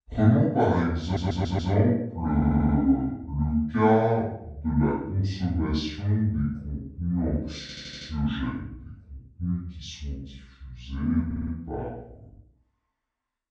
Prenons par exemple le cas de la consommation des contenus anxiogènes, des contenus qui sont diffusés par